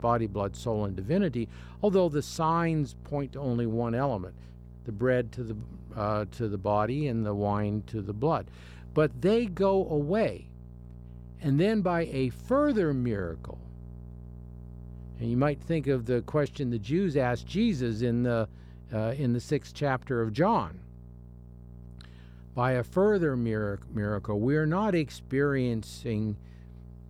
body, blood, soul, and divinity, although the signs point to only one element the bread to the, uh, to the body and the wine to the blood. But they go away. And then by a further miracle, and you might think of the question the Jews asked Jesus in the, uh, in the sixth chapter of John by a further miracle, we're not experiencing